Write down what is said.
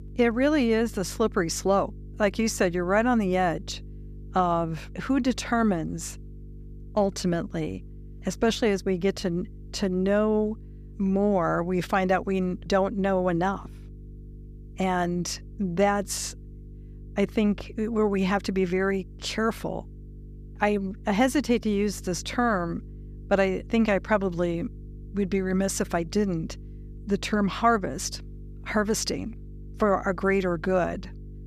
it really is the slippery slope like you said you're right on the edge of who determines ultimately especially as we get to to know more we find out we don't know enough and that's I think where we have to be very careful. I hesitate to use this term, but I think I probably would be remiss if I didn't. The term harvest, harvesting for our greater good.